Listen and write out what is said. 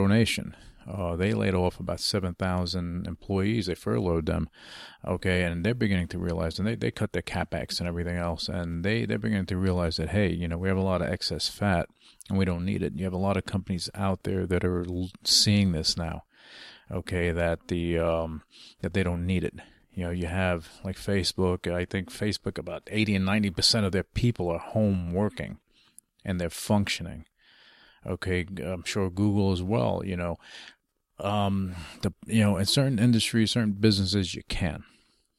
uh, they laid off about 7,000 employees. They furloughed them. Okay. And they're beginning to realize, and they, they cut their capex and everything else. And they, they're beginning to realize that, hey, you know, we have a lot of excess fat and we don't need it. And you have a lot of companies out there that are l- seeing this now. Okay. That, the, um, that they don't need it. You know, you have like Facebook. I think Facebook, about 80 and 90% of their people are home working and they're functioning. Okay. I'm sure Google as well, you know. Um the you know in certain industries, certain businesses, you can